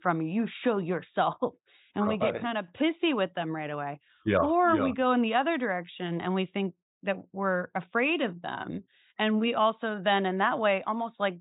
from you, you show yourself, and uh-huh. we get kind of pissy with them right away. Yeah. Or yeah. we go in the other direction and we think that we're afraid of them. And we also then in that way almost like